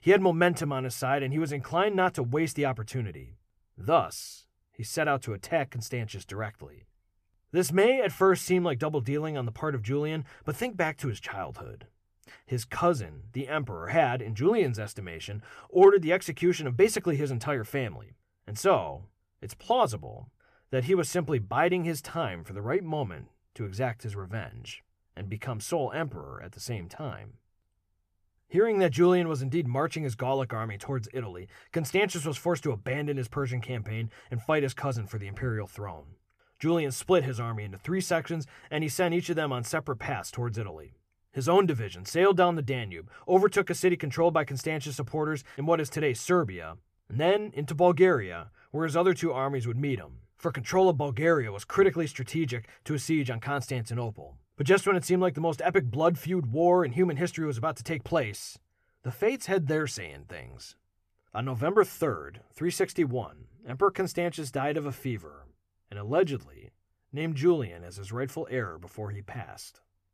He had momentum on his side, and he was inclined not to waste the opportunity. Thus, he set out to attack Constantius directly. This may at first seem like double dealing on the part of Julian, but think back to his childhood. His cousin, the emperor, had, in Julian's estimation, ordered the execution of basically his entire family, and so, it's plausible that he was simply biding his time for the right moment to exact his revenge and become sole emperor at the same time. Hearing that Julian was indeed marching his Gallic army towards Italy, Constantius was forced to abandon his Persian campaign and fight his cousin for the imperial throne. Julian split his army into three sections and he sent each of them on separate paths towards Italy. His own division sailed down the Danube, overtook a city controlled by Constantius' supporters in what is today Serbia. And then into Bulgaria, where his other two armies would meet him. For control of Bulgaria was critically strategic to a siege on Constantinople. But just when it seemed like the most epic blood feud war in human history was about to take place, the fates had their say in things. On November 3rd, 361, Emperor Constantius died of a fever and allegedly named Julian as his rightful heir before he passed.